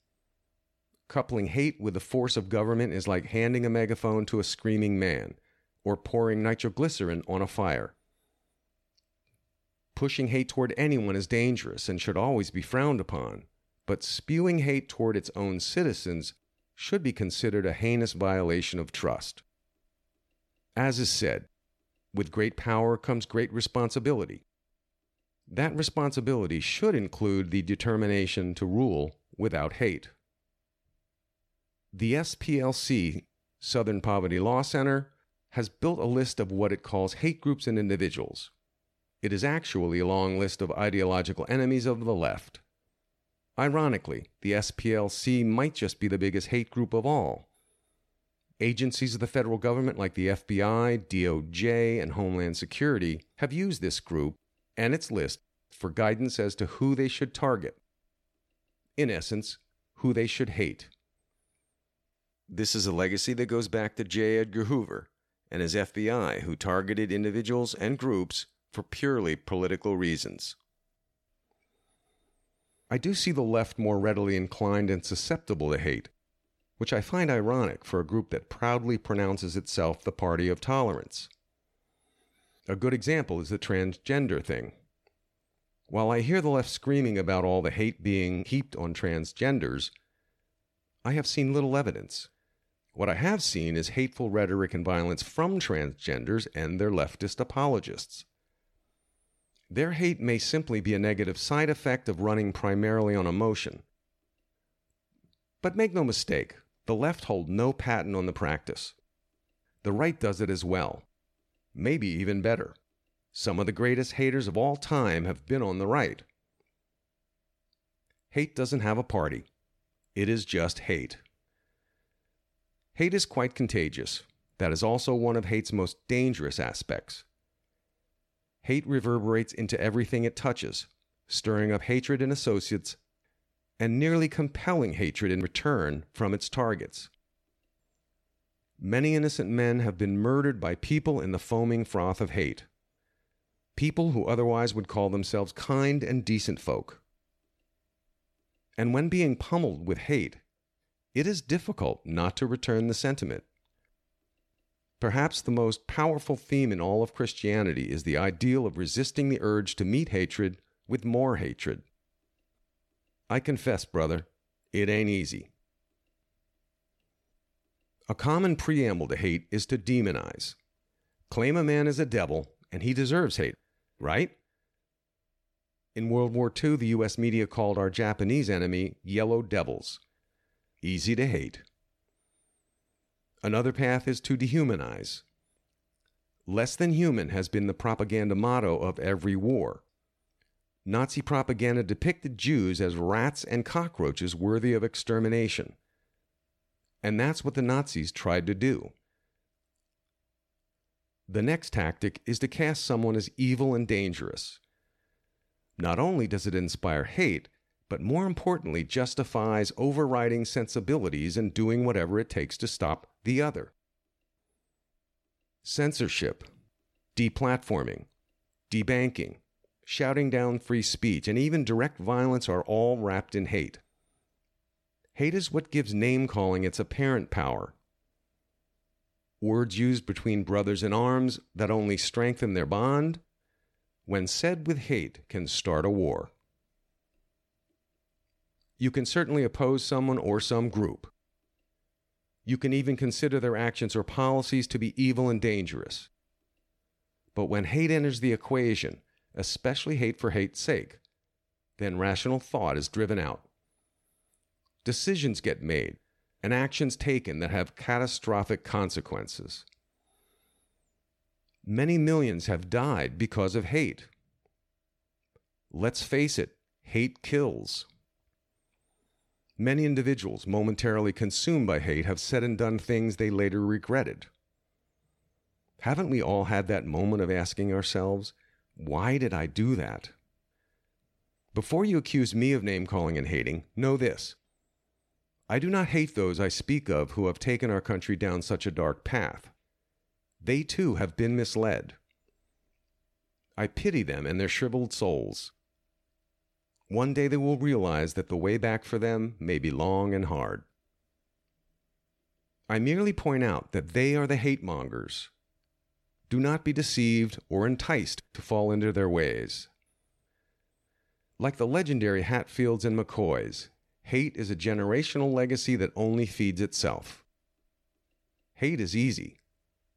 Coupling hate with the force of government is like handing a megaphone to a screaming man or pouring nitroglycerin on a fire. Pushing hate toward anyone is dangerous and should always be frowned upon, but spewing hate toward its own citizens should be considered a heinous violation of trust. As is said, with great power comes great responsibility. That responsibility should include the determination to rule without hate. The SPLC, Southern Poverty Law Center, has built a list of what it calls hate groups and individuals. It is actually a long list of ideological enemies of the left. Ironically, the SPLC might just be the biggest hate group of all. Agencies of the federal government like the FBI, DOJ, and Homeland Security have used this group and its list for guidance as to who they should target. In essence, who they should hate. This is a legacy that goes back to J. Edgar Hoover and his FBI, who targeted individuals and groups. For purely political reasons. I do see the left more readily inclined and susceptible to hate, which I find ironic for a group that proudly pronounces itself the party of tolerance. A good example is the transgender thing. While I hear the left screaming about all the hate being heaped on transgenders, I have seen little evidence. What I have seen is hateful rhetoric and violence from transgenders and their leftist apologists. Their hate may simply be a negative side effect of running primarily on emotion. But make no mistake, the left hold no patent on the practice. The right does it as well. Maybe even better. Some of the greatest haters of all time have been on the right. Hate doesn't have a party, it is just hate. Hate is quite contagious. That is also one of hate's most dangerous aspects. Hate reverberates into everything it touches, stirring up hatred in associates and nearly compelling hatred in return from its targets. Many innocent men have been murdered by people in the foaming froth of hate, people who otherwise would call themselves kind and decent folk. And when being pummeled with hate, it is difficult not to return the sentiment. Perhaps the most powerful theme in all of Christianity is the ideal of resisting the urge to meet hatred with more hatred. I confess, brother, it ain't easy. A common preamble to hate is to demonize. Claim a man is a devil and he deserves hate, right? In World War II, the US media called our Japanese enemy yellow devils. Easy to hate. Another path is to dehumanize. Less than human has been the propaganda motto of every war. Nazi propaganda depicted Jews as rats and cockroaches worthy of extermination. And that's what the Nazis tried to do. The next tactic is to cast someone as evil and dangerous. Not only does it inspire hate. But more importantly, justifies overriding sensibilities and doing whatever it takes to stop the other. Censorship, deplatforming, debanking, shouting down free speech, and even direct violence are all wrapped in hate. Hate is what gives name calling its apparent power. Words used between brothers in arms that only strengthen their bond, when said with hate, can start a war. You can certainly oppose someone or some group. You can even consider their actions or policies to be evil and dangerous. But when hate enters the equation, especially hate for hate's sake, then rational thought is driven out. Decisions get made and actions taken that have catastrophic consequences. Many millions have died because of hate. Let's face it, hate kills. Many individuals, momentarily consumed by hate, have said and done things they later regretted. Haven't we all had that moment of asking ourselves, Why did I do that? Before you accuse me of name calling and hating, know this I do not hate those I speak of who have taken our country down such a dark path. They too have been misled. I pity them and their shriveled souls. One day they will realize that the way back for them may be long and hard. I merely point out that they are the hate mongers. Do not be deceived or enticed to fall into their ways. Like the legendary Hatfields and McCoys, hate is a generational legacy that only feeds itself. Hate is easy,